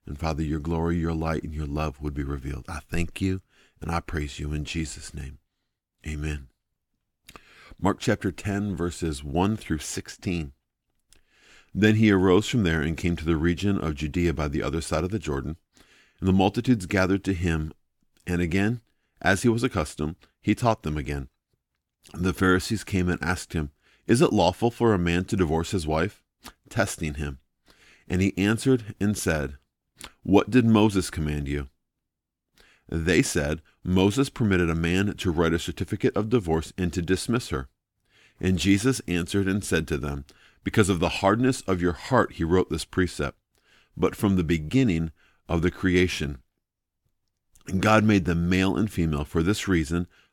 And Father, your glory, your light, and your love would be revealed. I thank you, and I praise you in Jesus' name. Amen. Mark chapter 10, verses 1 through 16. Then he arose from there and came to the region of Judea by the other side of the Jordan, and the multitudes gathered to him, and again, as he was accustomed, he taught them again. And the Pharisees came and asked him, Is it lawful for a man to divorce his wife? testing him. And he answered and said, What did Moses command you? they said moses permitted a man to write a certificate of divorce and to dismiss her and jesus answered and said to them because of the hardness of your heart he wrote this precept but from the beginning of the creation god made them male and female for this reason